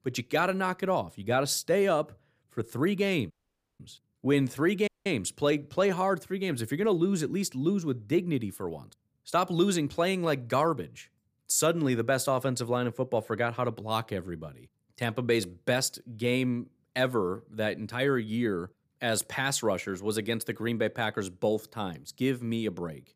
but you got to knock it off. You got to stay up for three games, win three games, play play hard three games. If you're going to lose, at least lose with dignity for once. Stop losing, playing like garbage. Suddenly, the best offensive line in of football forgot how to block everybody. Tampa Bay's best game ever that entire year as pass rushers was against the Green Bay Packers both times. Give me a break.